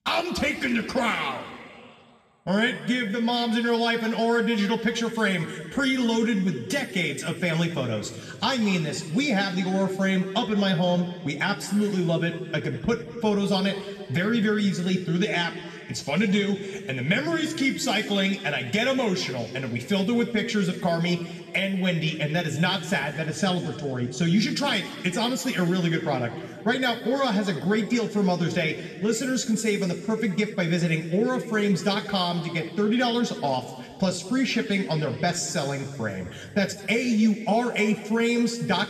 I'm taking the crown. All right, give the moms in your life an aura digital picture frame preloaded with decades of family photos. I mean this. We have the aura frame up in my home. We absolutely love it. I can put Photos on it very, very easily through the app. It's fun to do, and the memories keep cycling. And I get emotional. And we filled it with pictures of Carmi and Wendy. And that is not sad. That is celebratory. So you should try it. It's honestly a really good product. Right now, Aura has a great deal for Mother's Day. Listeners can save on the perfect gift by visiting auraframes.com to get $30 off plus free shipping on their best-selling frame. That's